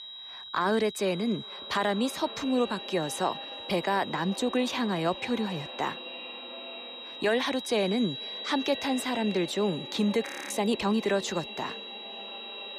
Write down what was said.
아흘째에는 바람이 서풍으로 바뀌어서 배가 남쪽을 향하여 표류하였다. 열 하루째에는 함께 탄 사람들 중 김득산이 병이 들어 죽었다.